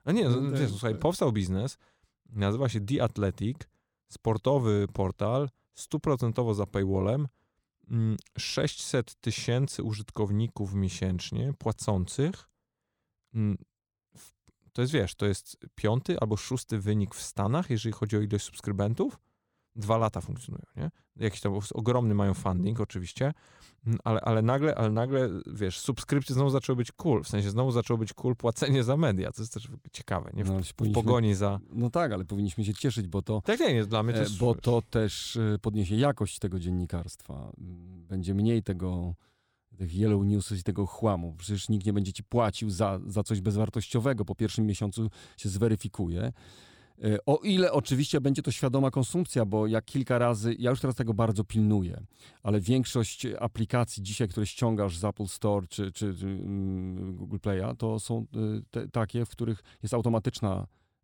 A nie, no, wiesz, słuchaj, jest... powstał biznes, nazywa się The Athletic, sportowy portal, 100% za paywallem. 600 tysięcy użytkowników miesięcznie płacących. To jest, wiesz, to jest piąty albo szósty wynik w Stanach, jeżeli chodzi o ilość subskrybentów. Dwa lata funkcjonują, nie? tam, ogromny mają funding, oczywiście. Ale, ale nagle, ale nagle, wiesz, subskrypcje znowu zaczęły być cool. W sensie znowu zaczęło być cool płacenie za media, co jest też ciekawe, nie? W, no, w, w pogoni za... No tak, ale powinniśmy się cieszyć, bo to... Tak, nie, jest dla mnie to jest Bo słuchasz. to też podniesie jakość tego dziennikarstwa. Będzie mniej tego, tych yellow newsów i tego chłamu. Przecież nikt nie będzie ci płacił za, za coś bezwartościowego. Po pierwszym miesiącu się zweryfikuje. O ile oczywiście będzie to świadoma konsumpcja, bo jak kilka razy, ja już teraz tego bardzo pilnuję, ale większość aplikacji dzisiaj, które ściągasz z Apple Store czy, czy, czy Google Play'a, to są te, takie, w których jest automatyczna,